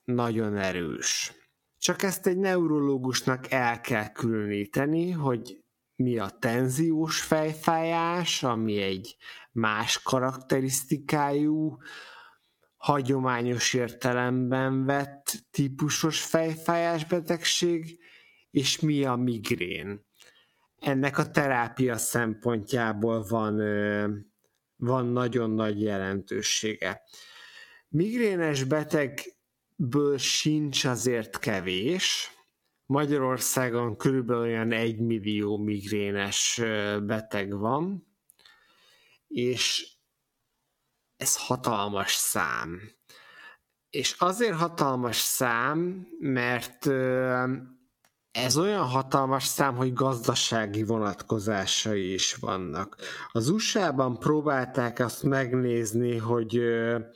nagyon erős. Csak ezt egy neurológusnak el kell különíteni, hogy mi a tenziós fejfájás, ami egy más karakterisztikájú, hagyományos értelemben vett típusos fejfájás betegség, és mi a migrén. Ennek a terápia szempontjából van, van nagyon nagy jelentősége. Migrénes betegből sincs azért kevés. Magyarországon kb. olyan 1 millió migrénes beteg van, és ez hatalmas szám. És azért hatalmas szám, mert ez olyan hatalmas szám, hogy gazdasági vonatkozásai is vannak. Az USA-ban próbálták azt megnézni, hogy